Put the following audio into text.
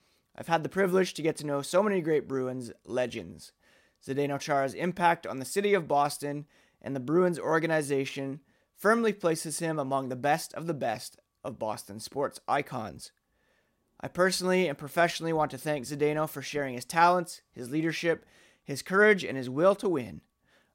I've had the privilege to get to know so many great Bruins legends. Zdeno Chara's impact on the city of Boston and the Bruins organization firmly places him among the best of the best of Boston sports icons. I personally and professionally want to thank Zdeno for sharing his talents, his leadership, his courage, and his will to win.